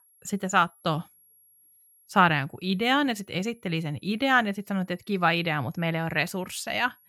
sitä saattoi, saadaan jonkun idean ja sitten esitteli sen idean ja sitten sanoi, että kiva idea, mutta meillä on resursseja,